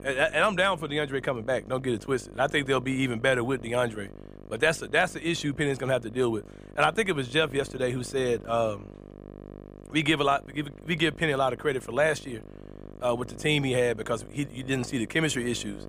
and I'm down for DeAndre coming back. Don't get it twisted. I think they'll be even better with DeAndre, but that's a, that's the issue Penny's gonna have to deal with. And I think it was Jeff yesterday who said um, we give a lot we give, we give Penny a lot of credit for last year uh, with the team he had because he you didn't see the chemistry issues,